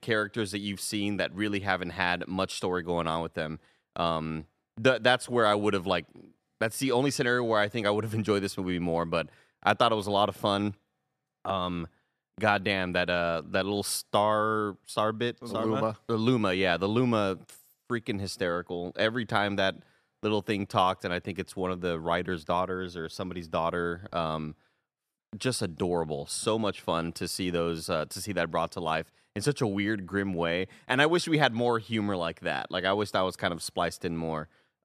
characters that you've seen that really haven't had much story going on with them um, th- that's where i would have like that's the only scenario where i think i would have enjoyed this movie more but i thought it was a lot of fun um, god damn that uh, that little star star bit a- the star- luma. luma yeah the luma freaking hysterical every time that little thing talked and i think it's one of the writers daughters or somebody's daughter um, just adorable! So much fun to see those, uh, to see that brought to life in such a weird, grim way. And I wish we had more humor like that. Like I wish that was kind of spliced in more.